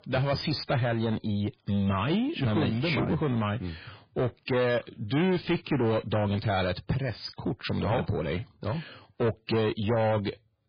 det här var sista helgen i maj. 27, nej, nej, 27 maj. Mm. Och eh, du fick ju då dagen till här ett presskort som du ja. hade på dig. Ja. Och eh, jag